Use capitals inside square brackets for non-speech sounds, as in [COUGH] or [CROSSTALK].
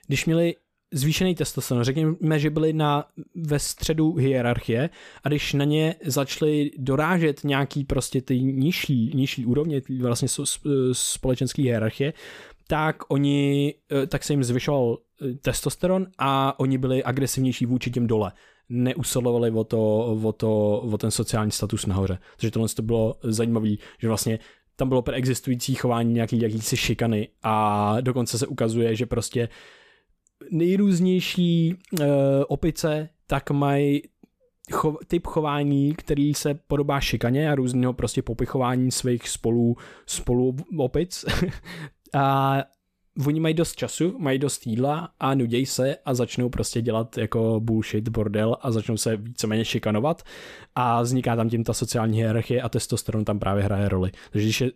když měli zvýšený testosteron. Řekněme, že byli na, ve středu hierarchie a když na ně začaly dorážet nějaký prostě ty nižší, úrovně, ty vlastně společenské hierarchie, tak oni, tak se jim zvyšoval testosteron a oni byli agresivnější vůči těm dole. Neusolovali o, o to, o ten sociální status nahoře. Takže to, tohle to bylo zajímavé, že vlastně tam bylo preexistující chování nějaký jakýsi šikany a dokonce se ukazuje, že prostě nejrůznější uh, opice tak mají cho- typ chování, který se podobá šikaně a různého no, prostě popichování svých spolu, spolu opic. [LAUGHS] a oni mají dost času, mají dost jídla a nudějí se a začnou prostě dělat jako bullshit, bordel a začnou se víceméně šikanovat a vzniká tam tím ta sociální hierarchie a testosteron tam právě hraje roli. Takže když je,